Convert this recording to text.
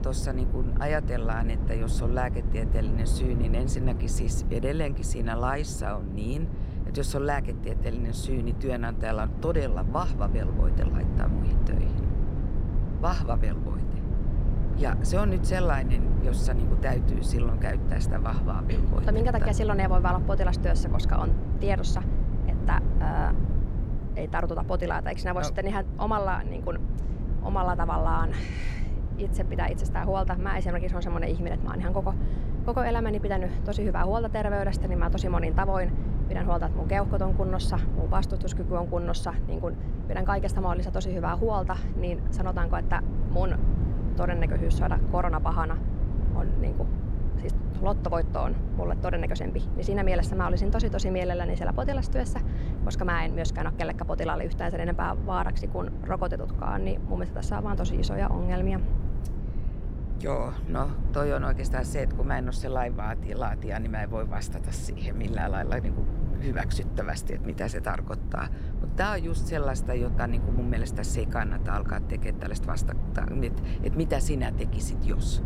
niin ajatellaan, että jos on lääketieteellinen syy, niin ensinnäkin siis edelleenkin siinä laissa on niin, että jos on lääketieteellinen syy, niin työnantajalla on todella vahva velvoite laittaa muihin töihin. Vahva velvoite. Ja se on nyt sellainen, jossa niinku täytyy silloin käyttää sitä vahvaa Mutta Minkä takia silloin ei voi olla potilastyössä, koska on tiedossa, että äö, ei tartuta potilaita. Eikö sinä voi no. sitten ihan omalla, niin kuin, omalla tavallaan itse pitää itsestään huolta? Mä esimerkiksi on semmoinen ihminen, että mä olen ihan koko, koko elämäni pitänyt tosi hyvää huolta terveydestä. Niin Mä tosi monin tavoin pidän huolta, että mun keuhkot on kunnossa, mun vastustuskyky on kunnossa. Niin kun pidän kaikesta mahdollista tosi hyvää huolta, niin sanotaanko, että mun todennäköisyys saada koronapahana on niin kuin, siis lottovoitto on mulle todennäköisempi, niin siinä mielessä mä olisin tosi tosi mielelläni siellä potilastyössä, koska mä en myöskään ole kellekään potilaalle yhtään enempää vaaraksi kuin rokotetutkaan, niin mun mielestä tässä on vaan tosi isoja ongelmia. Joo, no toi on oikeastaan se, että kun mä en ole se lain laatia, niin mä en voi vastata siihen millään lailla niin kuin hyväksyttävästi, että mitä se tarkoittaa. Mutta tämä on just sellaista, jota niin kuin mun mielestä se ei kannata alkaa tekemään tällaista vasta, että, että, mitä sinä tekisit, jos.